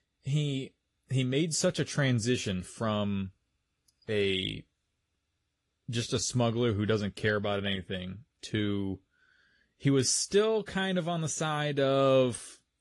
he he made such a transition from a just a smuggler who doesn't care about anything to. He was still kind of on the side of